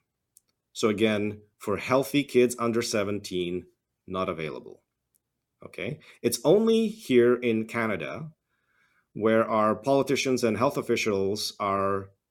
so again for healthy kids under 17 not available okay it's only here in canada where our politicians and health officials are